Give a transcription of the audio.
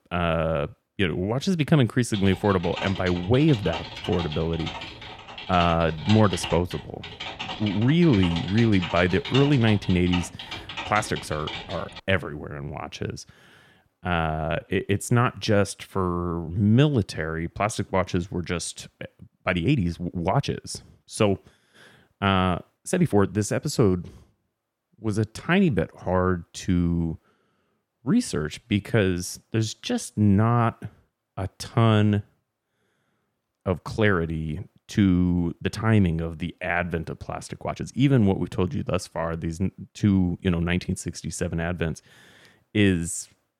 uh, you know watches become increasingly affordable, and by way of that affordability, uh, more disposable. Really, really, by the early nineteen eighties, plastics are are everywhere in watches. Uh, it, it's not just for military. Plastic watches were just. By the 80s watches. So uh said before this episode was a tiny bit hard to research because there's just not a ton of clarity to the timing of the advent of plastic watches, even what we've told you thus far, these two you know, 1967 advents, is